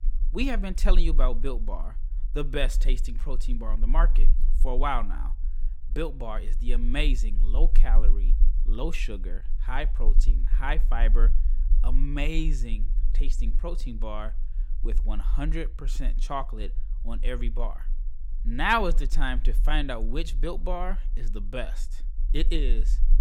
We have been telling you about Built Bar. The best tasting protein bar on the market for a while now. Built Bar is the amazing low calorie, low sugar, high protein, high fiber, amazing tasting protein bar with 100% chocolate on every bar. Now is the time to find out which Built Bar is the best. It is